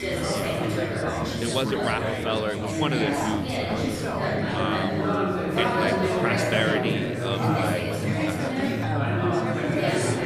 you know it wasn't rockefeller it was one of them dudes though um and like the prosperity of like